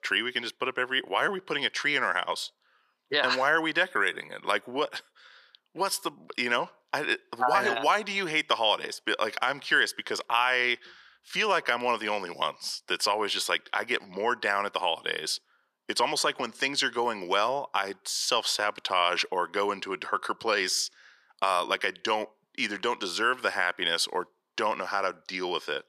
tree? We can just put up every, why are we putting a tree in our house? Yeah. And why are we decorating it? Like what, what's the, you know, I, why, uh, yeah. why do you hate the holidays? Like, I'm curious because I feel like I'm one of the only ones that's always just like, I get more down at the holidays. It's almost like when things are going well, I self sabotage or go into a darker place. Uh, like I don't either don't deserve the happiness or don't know how to deal with it.